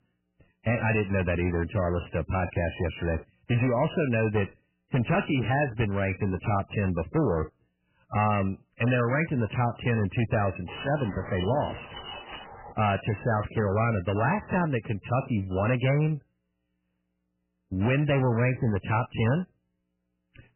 And I didn't know that either until I listened to a podcast yesterday. Did you also know that Kentucky has been ranked in the top ten before, um, and they were ranked in the top ten in two thousand seven, but they lost. Uh, to South Carolina, the last time that Kentucky won a game when they were ranked in the top ten was